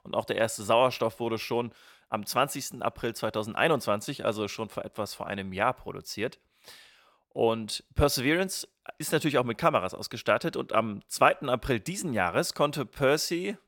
und auch der erste Sauerstoff wurde schon am 20. April 2021, also schon vor etwas vor einem Jahr, produziert. Und Perseverance ist natürlich auch mit Kameras ausgestattet. Und am 2. April diesen Jahres konnte Percy,